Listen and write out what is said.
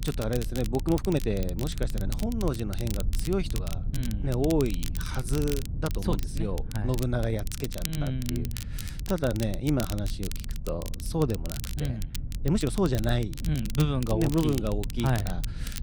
ちょっとあれですね僕も含めてもしかしたらね本能寺の変が強い人がね、うん、多いはずだと思うんですよです、ねはい、信長やっつけちゃったっていう、うんうん、ただね今話を聞くとそうでもなくて、うん、えむしろそうじゃない,、うん部,分いね、部分が大きいから、はい